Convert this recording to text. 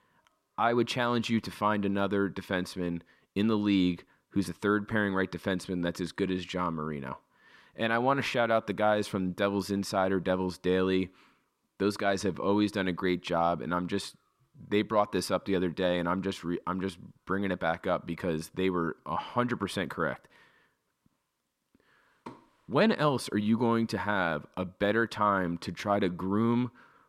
I would challenge you to find another defenseman in the league who's a third pairing right defenseman that's as good as John Marino. And I want to shout out the guys from Devils Insider, Devils Daily. Those guys have always done a great job and I'm just they brought this up the other day and I'm just re, I'm just bringing it back up because they were 100% correct. When else are you going to have a better time to try to groom